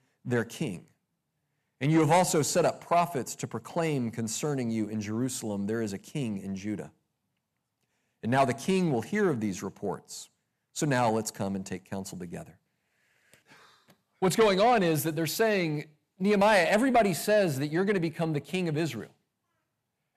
their king. And you have also set up prophets to proclaim concerning you in Jerusalem, there is a king in Judah. And now the king will hear of these reports. So now let's come and take counsel together. What's going on is that they're saying, Nehemiah, everybody says that you're going to become the king of Israel.